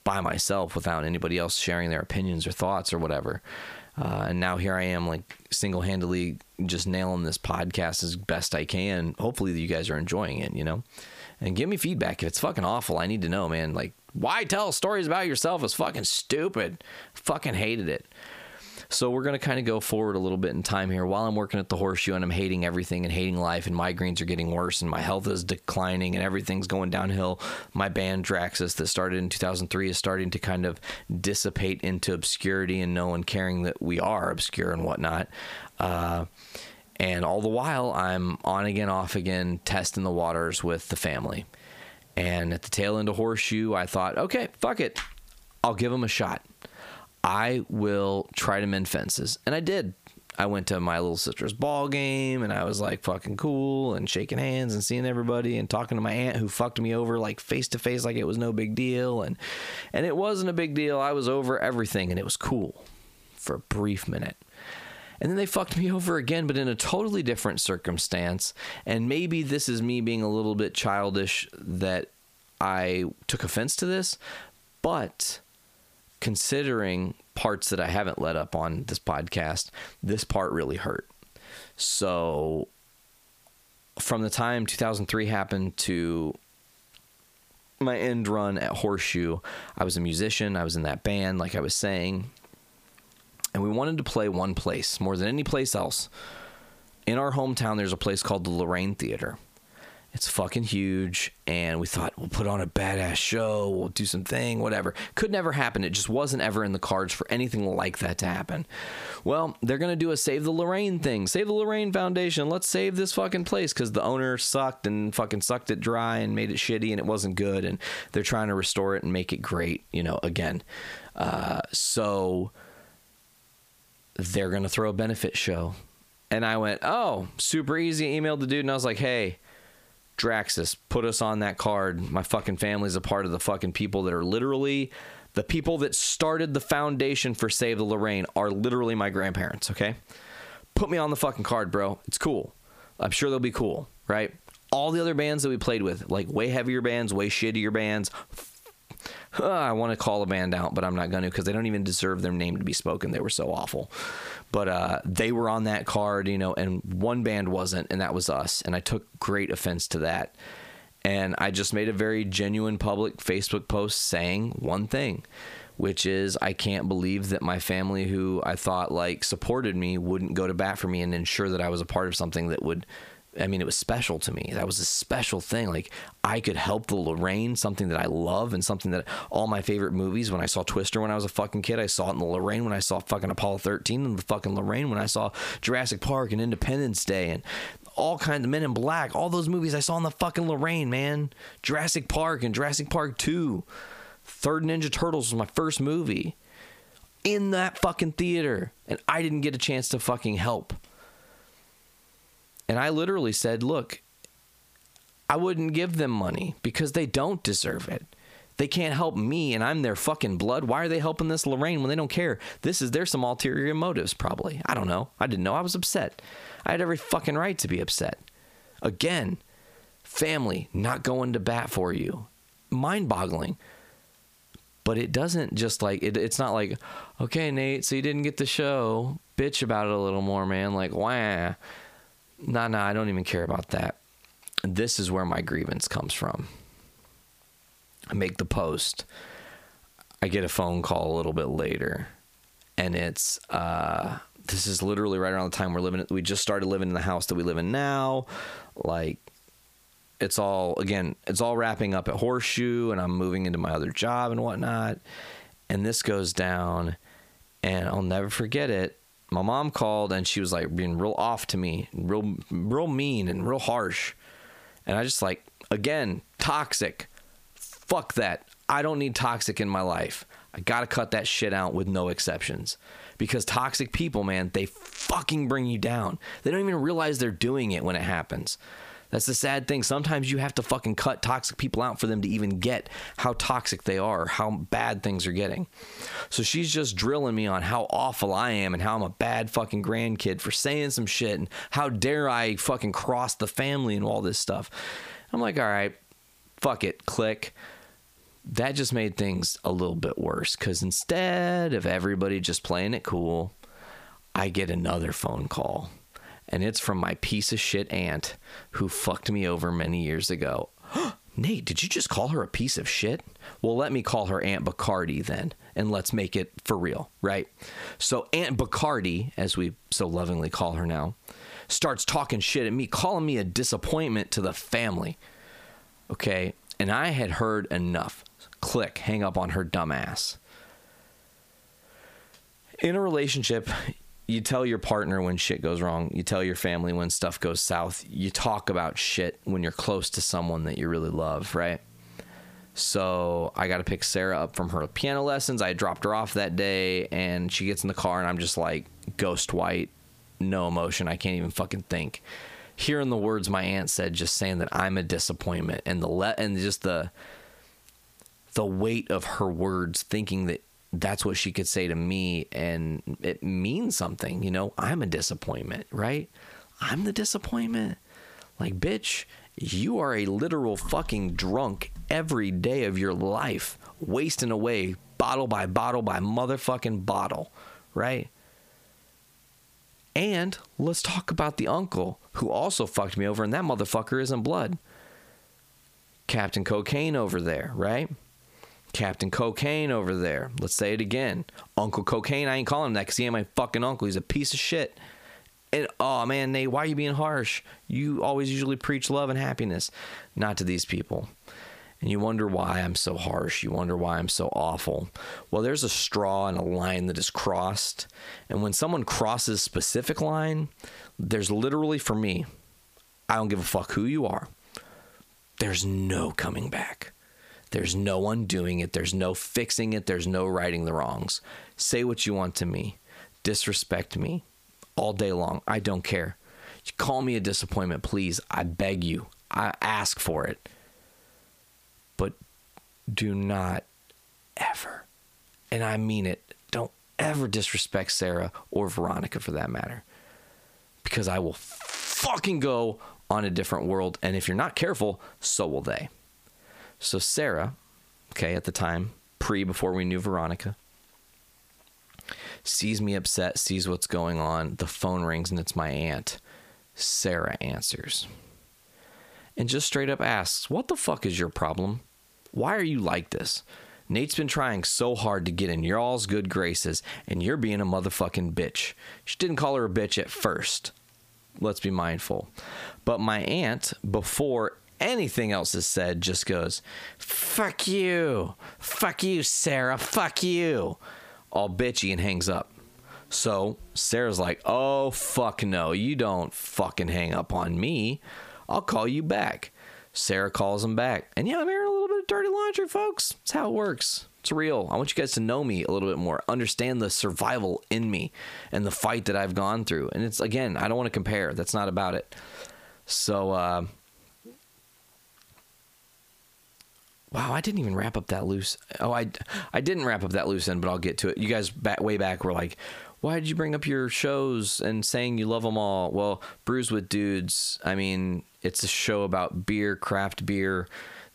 by myself without anybody else sharing their opinions or thoughts or whatever. Uh, and now here I am, like single handedly, just nailing this podcast as best I can. Hopefully, you guys are enjoying it, you know? And give me feedback. If it's fucking awful, I need to know, man. Like, why tell stories about yourself is fucking stupid. Fucking hated it. So, we're going to kind of go forward a little bit in time here. While I'm working at the Horseshoe and I'm hating everything and hating life, and migraines are getting worse and my health is declining and everything's going downhill, my band Draxus, that started in 2003, is starting to kind of dissipate into obscurity and no one caring that we are obscure and whatnot. Uh, and all the while, I'm on again, off again, testing the waters with the family. And at the tail end of Horseshoe, I thought, okay, fuck it, I'll give them a shot. I will try to mend fences. And I did. I went to my little sister's ball game and I was like fucking cool and shaking hands and seeing everybody and talking to my aunt who fucked me over like face to face like it was no big deal and and it wasn't a big deal. I was over everything and it was cool for a brief minute. And then they fucked me over again but in a totally different circumstance. And maybe this is me being a little bit childish that I took offense to this, but Considering parts that I haven't let up on this podcast, this part really hurt. So, from the time 2003 happened to my end run at Horseshoe, I was a musician. I was in that band, like I was saying. And we wanted to play one place more than any place else. In our hometown, there's a place called the Lorraine Theater. It's fucking huge, and we thought we'll put on a badass show. We'll do some thing, whatever. Could never happen. It just wasn't ever in the cards for anything like that to happen. Well, they're gonna do a save the Lorraine thing, save the Lorraine Foundation. Let's save this fucking place because the owner sucked and fucking sucked it dry and made it shitty and it wasn't good. And they're trying to restore it and make it great, you know. Again, uh, so they're gonna throw a benefit show, and I went, oh, super easy. Emailed the dude, and I was like, hey. Draxus, put us on that card. My fucking family is a part of the fucking people that are literally the people that started the foundation for Save the Lorraine are literally my grandparents, okay? Put me on the fucking card, bro. It's cool. I'm sure they'll be cool, right? All the other bands that we played with, like way heavier bands, way shittier bands. Oh, I want to call a band out, but I'm not going to because they don't even deserve their name to be spoken. They were so awful. But uh, they were on that card, you know, and one band wasn't, and that was us. And I took great offense to that. And I just made a very genuine public Facebook post saying one thing, which is I can't believe that my family, who I thought like supported me, wouldn't go to bat for me and ensure that I was a part of something that would, I mean, it was special to me. That was a special thing. Like, I could help the Lorraine, something that I love, and something that all my favorite movies, when I saw Twister when I was a fucking kid, I saw it in the Lorraine, when I saw fucking Apollo 13 in the fucking Lorraine, when I saw Jurassic Park and Independence Day and all kinds of Men in Black, all those movies I saw in the fucking Lorraine, man. Jurassic Park and Jurassic Park 2. Third Ninja Turtles was my first movie in that fucking theater, and I didn't get a chance to fucking help. And I literally said, look, I wouldn't give them money because they don't deserve it. They can't help me and I'm their fucking blood. Why are they helping this Lorraine when they don't care? This is, there's some ulterior motives probably. I don't know. I didn't know. I was upset. I had every fucking right to be upset. Again, family not going to bat for you. Mind boggling. But it doesn't just like, it, it's not like, okay, Nate, so you didn't get the show. Bitch about it a little more, man. Like, wah. Nah, nah, I don't even care about that. This is where my grievance comes from. I make the post. I get a phone call a little bit later. And it's uh this is literally right around the time we're living. In, we just started living in the house that we live in now. Like it's all again, it's all wrapping up at horseshoe, and I'm moving into my other job and whatnot. And this goes down, and I'll never forget it. My mom called and she was like being real off to me, real real mean and real harsh. And I just like, again, toxic. Fuck that. I don't need toxic in my life. I gotta cut that shit out with no exceptions. Because toxic people, man, they fucking bring you down. They don't even realize they're doing it when it happens. That's the sad thing. Sometimes you have to fucking cut toxic people out for them to even get how toxic they are, how bad things are getting. So she's just drilling me on how awful I am and how I'm a bad fucking grandkid for saying some shit and how dare I fucking cross the family and all this stuff. I'm like, all right, fuck it, click. That just made things a little bit worse because instead of everybody just playing it cool, I get another phone call and it's from my piece of shit aunt who fucked me over many years ago. Nate, did you just call her a piece of shit? Well, let me call her Aunt Bacardi then. And let's make it for real, right? So, Aunt Bacardi, as we so lovingly call her now, starts talking shit at me, calling me a disappointment to the family. Okay. And I had heard enough. Click, hang up on her dumb ass. In a relationship, you tell your partner when shit goes wrong, you tell your family when stuff goes south, you talk about shit when you're close to someone that you really love, right? so i got to pick sarah up from her piano lessons i dropped her off that day and she gets in the car and i'm just like ghost white no emotion i can't even fucking think hearing the words my aunt said just saying that i'm a disappointment and the let and just the the weight of her words thinking that that's what she could say to me and it means something you know i'm a disappointment right i'm the disappointment like bitch you are a literal fucking drunk every day of your life wasting away bottle by bottle by motherfucking bottle right and let's talk about the uncle who also fucked me over and that motherfucker is not blood captain cocaine over there right captain cocaine over there let's say it again uncle cocaine i ain't calling him that because he ain't my fucking uncle he's a piece of shit and oh man nate why are you being harsh you always usually preach love and happiness not to these people and you wonder why I'm so harsh. You wonder why I'm so awful. Well, there's a straw and a line that is crossed. And when someone crosses a specific line, there's literally for me, I don't give a fuck who you are. There's no coming back. There's no undoing it. There's no fixing it. There's no righting the wrongs. Say what you want to me. Disrespect me all day long. I don't care. You call me a disappointment, please. I beg you. I ask for it. Do not ever, and I mean it, don't ever disrespect Sarah or Veronica for that matter. Because I will fucking go on a different world. And if you're not careful, so will they. So, Sarah, okay, at the time, pre before we knew Veronica, sees me upset, sees what's going on. The phone rings and it's my aunt. Sarah answers and just straight up asks, What the fuck is your problem? Why are you like this? Nate's been trying so hard to get in y'all's good graces, and you're being a motherfucking bitch. She didn't call her a bitch at first. Let's be mindful. But my aunt, before anything else is said, just goes, Fuck you. Fuck you, Sarah. Fuck you. All bitchy and hangs up. So Sarah's like, Oh, fuck no. You don't fucking hang up on me. I'll call you back. Sarah calls him back. And yeah, I'm hearing a little bit of dirty laundry, folks. That's how it works. It's real. I want you guys to know me a little bit more. Understand the survival in me and the fight that I've gone through. And it's, again, I don't want to compare. That's not about it. So, uh... Wow, I didn't even wrap up that loose... Oh, I, I didn't wrap up that loose end, but I'll get to it. You guys back, way back were like, why did you bring up your shows and saying you love them all? Well, Bruised With Dudes, I mean it's a show about beer craft beer